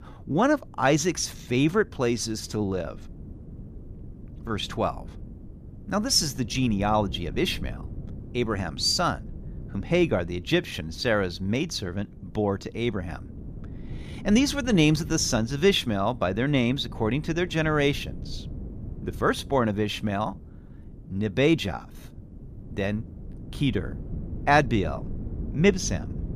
one of Isaac's favorite places to live. verse 12 Now this is the genealogy of Ishmael Abraham's son whom Hagar the Egyptian Sarah's maidservant bore to Abraham. And these were the names of the sons of Ishmael by their names according to their generations The firstborn of Ishmael Nebajoth then kedar Adbeel Mibsam